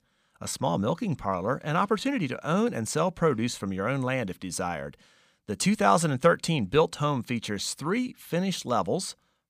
a small milking parlor, and opportunity to own and sell produce from your own land if desired. The 2013 built home features 3 finished levels,